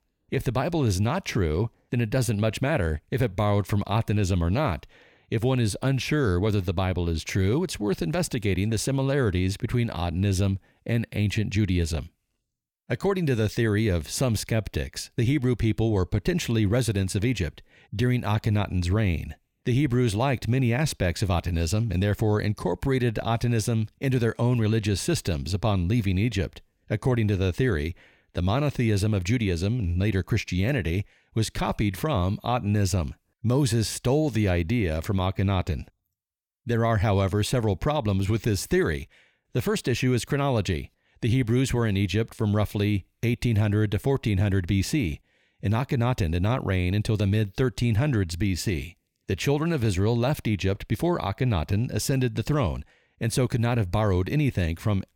if the bible is not true, then it doesn't much matter if it borrowed from otanism or not. if one is unsure whether the bible is true, it's worth investigating the similarities between otanism and ancient judaism. According to the theory of some skeptics, the Hebrew people were potentially residents of Egypt during Akhenaten's reign. The Hebrews liked many aspects of Atenism and therefore incorporated Atenism into their own religious systems upon leaving Egypt. According to the theory, the monotheism of Judaism and later Christianity was copied from Atenism. Moses stole the idea from Akhenaten. There are, however, several problems with this theory. The first issue is chronology. The Hebrews were in Egypt from roughly 1800 to 1400 BC, and Akhenaten did not reign until the mid 1300s BC. The children of Israel left Egypt before Akhenaten ascended the throne, and so could not have borrowed anything from